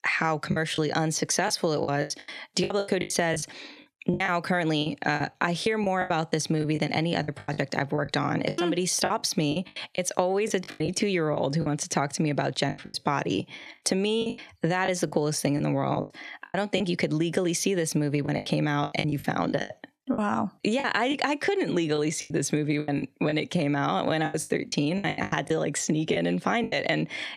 how commercially unsuccessful it was. Diablo Cody says, Now, currently, uh, I hear more about this movie than any other project I've worked on. If hmm. somebody stops me, it's always a 22 year old who wants to talk to me about Jennifer's body. To me, that is the coolest thing in the world. I don't think you could legally see this movie when it came out and you found it. Wow, yeah, i I couldn't legally see this movie when when it came out when I was thirteen. I had to like sneak in and find it. And